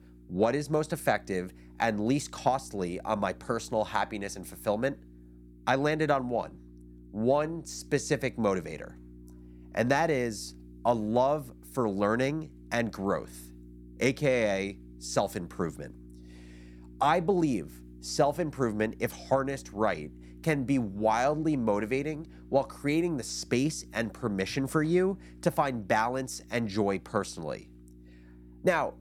what is most effective and least costly on my personal happiness and fulfillment, I landed on one, one specific motivator. And that is a love for learning and growth, AKA self improvement. I believe self improvement, if harnessed right, can be wildly motivating while creating the space and permission for you to find balance and joy personally. Now,